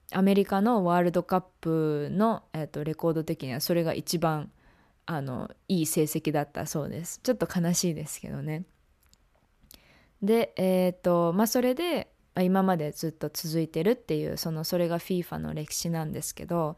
アメリカのワールドカップの、えー、とレコード的にはそれが一番あのいい成績だったそうですちょっと悲しいですけどねでえっ、ー、とまあそれで今までずっと続いてるっていうそ,のそれが FIFA の歴史なんですけど